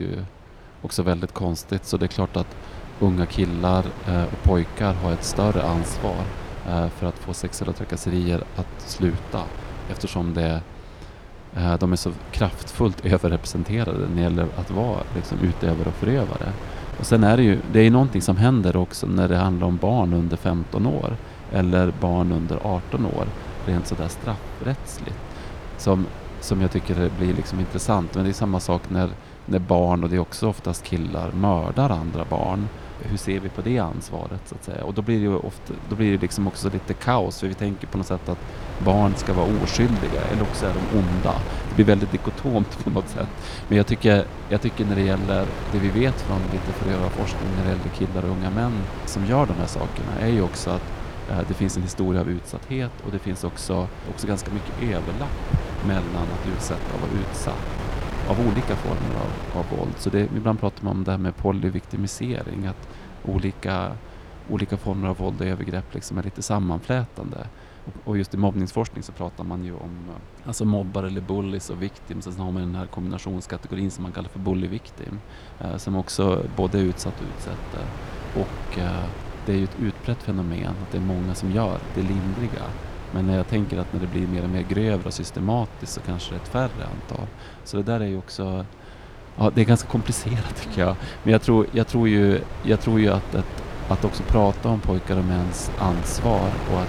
också väldigt konstigt, så det är klart att unga killar och pojkar har ett större ansvar för att få sexuella trakasserier att sluta eftersom det, de är så kraftfullt överrepresenterade när det gäller att vara liksom utövare och förövare. Och sen är det, ju, det är någonting som händer också när det handlar om barn under 15 år eller barn under 18 år, rent sådär straffrättsligt. Som som jag tycker blir liksom intressant. Men det är samma sak när, när barn, och det är också oftast killar, mördar andra barn. Hur ser vi på det ansvaret? så att säga? Och Då blir det, ju ofta, då blir det liksom också lite kaos, för vi tänker på något sätt att barn ska vara oskyldiga, eller också är de onda. Det blir väldigt dikotomt på något mm. sätt. Men jag tycker jag tycker när det gäller det vi vet från lite forskning när det gäller killar och unga män som gör de här sakerna, är ju också att det finns en historia av utsatthet och det finns också, också ganska mycket överlapp mellan att utsätta och vara utsatt, av olika former av, av våld. Så det, vi Ibland pratar man om det här med polyviktimisering, att olika olika former av våld och övergrepp liksom är lite sammanflätande. Och Just i mobbningsforskning så pratar man ju om alltså mobbar eller bullis och victim. Sen alltså har man den här kombinationskategorin som man kallar för bully victim, som också både är utsatt och utsätter. Och Det är ju ett utbrett fenomen, att det är många som gör det lindriga. Men när jag tänker att när det blir mer och mer grövre och systematiskt så kanske det är ett färre antal. Så det där är ju också... Ja, det är ganska komplicerat tycker jag. Men jag tror, jag tror, ju, jag tror ju att ett att också prata om pojkar och mäns ansvar och